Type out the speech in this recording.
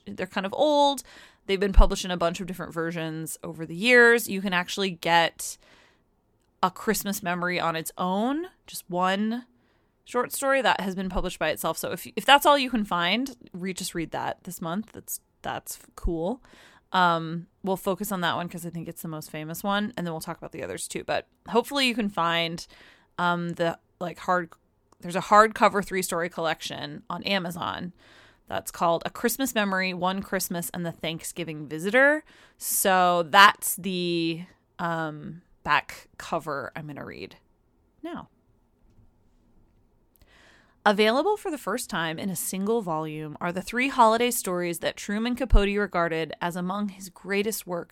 they're kind of old. They've been published in a bunch of different versions over the years. You can actually get a Christmas memory on its own, just one. Short story that has been published by itself. So if you, if that's all you can find, read just read that this month. That's that's cool. Um we'll focus on that one because I think it's the most famous one, and then we'll talk about the others too. But hopefully you can find um the like hard there's a hardcover three-story collection on Amazon that's called A Christmas Memory, One Christmas, and the Thanksgiving Visitor. So that's the um back cover I'm gonna read now. Available for the first time in a single volume are the three holiday stories that Truman Capote regarded as among his greatest